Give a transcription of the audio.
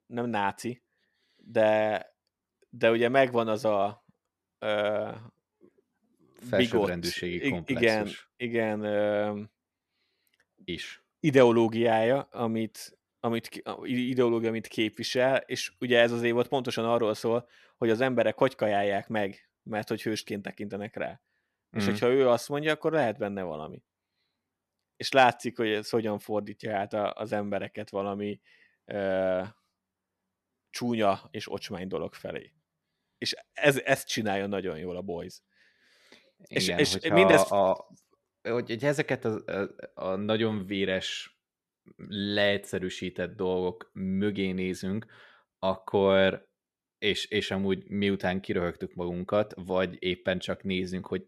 nem náci, de, de ugye megvan az a Uh, Felsőbbrendűségi komplexus. Igen, igen. És uh, ideológiája, amit, amit ideológia, amit képvisel, és ugye ez az év volt pontosan arról szól, hogy az emberek hogy kajálják meg, mert hogy hősként tekintenek rá. Mm. És hogyha ő azt mondja, akkor lehet benne valami. És látszik, hogy ez hogyan fordítja át az embereket valami uh, csúnya és ocsmány dolog felé. És ez, ezt csinálja nagyon jól a boys. Igen, és és hogyha mindez, hogyha ezeket a, a, a nagyon véres, leegyszerűsített dolgok mögé nézünk, akkor, és, és amúgy miután kiröhögtük magunkat, vagy éppen csak nézünk, hogy